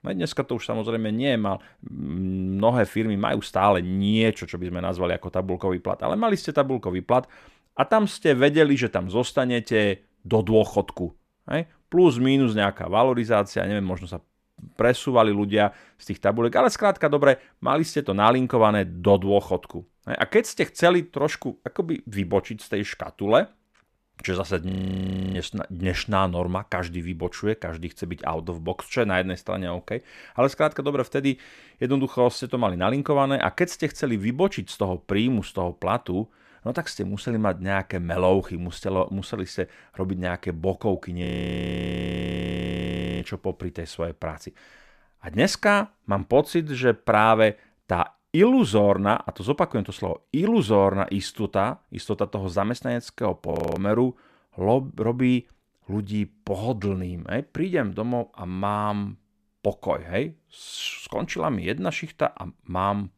dneska to už samozrejme nie je mal. Mnohé firmy majú stále niečo, čo by sme nazvali ako tabulkový plat, ale mali ste tabulkový plat a tam ste vedeli, že tam zostanete do dôchodku. Plus, minus nejaká valorizácia, neviem, možno sa presúvali ľudia z tých tabulek, ale skrátka dobre, mali ste to nalinkované do dôchodku. A keď ste chceli trošku akoby vybočiť z tej škatule, čo je zase dnešná norma, každý vybočuje, každý chce byť out of box, čo je na jednej strane OK. Ale skrátka, dobre, vtedy jednoducho ste to mali nalinkované a keď ste chceli vybočiť z toho príjmu, z toho platu, no tak ste museli mať nejaké melouchy, museli ste robiť nejaké bokovky, niečo popri tej svojej práci. A dneska mám pocit, že práve tá iluzórna, a to zopakujem to slovo, iluzórna istota, istota toho zamestnaneckého pomeru, robí ľudí pohodlným. He. Prídem domov a mám pokoj. Hej. Skončila mi jedna šichta a mám